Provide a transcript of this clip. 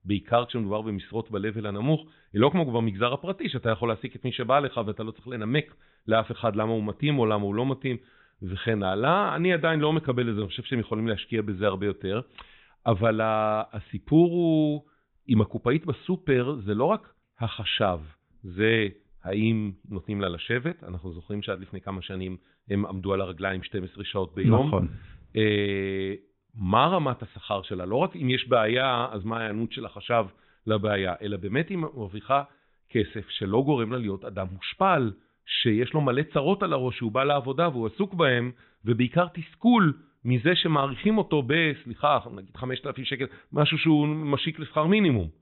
בעיקר כשמדובר במשרות ב-level הנמוך, היא לא כמו במגזר הפרטי, שאתה יכול להעסיק את מי שבא לך ואתה לא צריך לנמק לאף אחד למה הוא מתאים או למה הוא לא מתאים וכן הלאה, אני עדיין לא מקבל את זה, אני חושב שהם יכולים להשקיע בזה הרבה יותר, אבל הסיפור הוא, עם הקופאית בסופר זה לא רק החשב, זה האם נותנים לה לשבת? אנחנו זוכרים שעד לפני כמה שנים הם עמדו על הרגליים 12 שעות ביום. נכון. Uh, מה רמת השכר שלה? לא רק אם יש בעיה, אז מה הענות של החשב לבעיה? אלא באמת היא מרוויחה כסף שלא גורם לה להיות אדם מושפל, שיש לו מלא צרות על הראש, שהוא בא לעבודה והוא עסוק בהם, ובעיקר תסכול מזה שמעריכים אותו בסליחה, נגיד 5,000 שקל, משהו שהוא משיק לשכר מינימום.